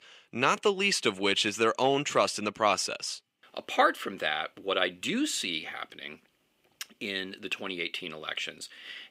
not the least of which is their own trust in the process. Apart from that, what I do see happening in the 2018 elections